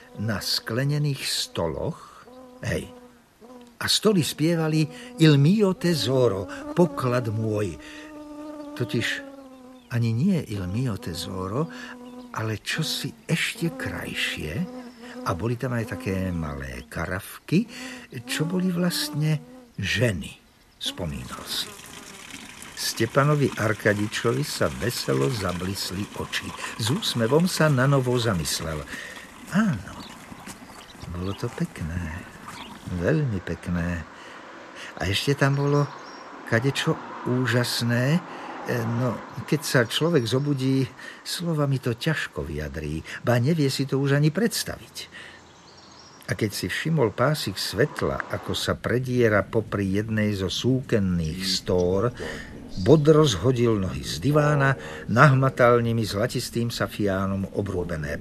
na sklenených stoloch. Hej. A stoli spievali Il mio tesoro, poklad môj. Totiž ani nie Il mio tesoro, ale čo si ešte krajšie. A boli tam aj také malé karavky, čo boli vlastne ženy, spomínal si. Stepanovi Arkadičovi sa veselo zablisli oči. S úsmevom sa nanovo zamyslel. Áno, bolo to pekné, veľmi pekné. A ešte tam bolo kadečo úžasné, no keď sa človek zobudí, slova mi to ťažko vyjadrí, ba nevie si to už ani predstaviť. A keď si všimol pásik svetla, ako sa prediera popri jednej zo súkenných stór, bod rozhodil nohy z divána, nahmatal nimi zlatistým safiánom obrúbené